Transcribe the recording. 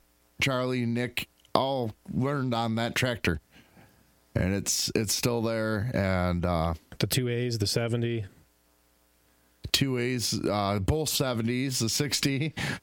charlie nick all learned on that tractor and it's it's still there and uh the two a's the 70 two ways uh both 70s the 60